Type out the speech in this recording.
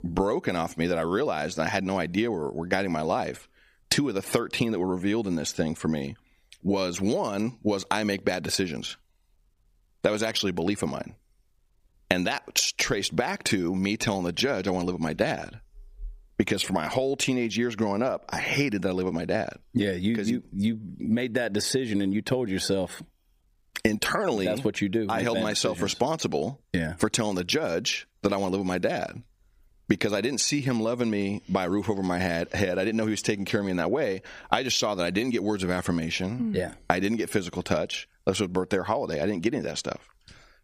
broken off me that I realized I had no idea were were guiding my life, two of the thirteen that were revealed in this thing for me was one was I make bad decisions. That was actually a belief of mine and that's traced back to me telling the judge i want to live with my dad because for my whole teenage years growing up i hated that i live with my dad yeah you you, he, you made that decision and you told yourself internally that's what you do i held myself decisions. responsible yeah. for telling the judge that i want to live with my dad because i didn't see him loving me by a roof over my head i didn't know he was taking care of me in that way i just saw that i didn't get words of affirmation Yeah, i didn't get physical touch that's was birthday or holiday i didn't get any of that stuff